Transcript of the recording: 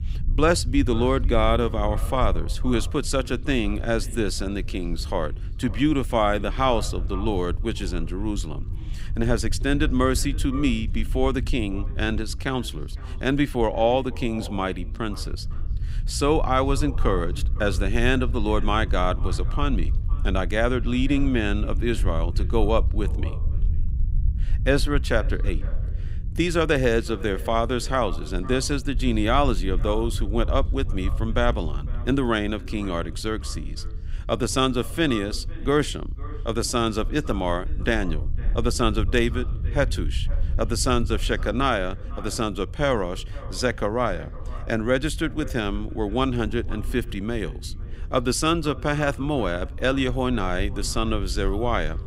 Blessed be the Lord God of our fathers, who has put such a thing as this in the king's heart, to beautify the house of the Lord which is in Jerusalem, and has extended mercy to me before the king and his counselors, and before all the king's mighty princes. So I was encouraged, as the hand of the Lord my God was upon me, and I gathered leading men of Israel to go up with me. Ezra chapter eight. These are the heads of their fathers' houses, and this is the genealogy of those who went up with me from Babylon, in the reign of king Artaxerxes, of the sons of Phinehas, Gershom, of the sons of Ithamar, Daniel, of the sons of David, Hatush of the sons of Shechaniah of the sons of Perosh Zechariah and registered with him were 150 males of the sons of pahath Moab Elihoinai the son of Zeruiah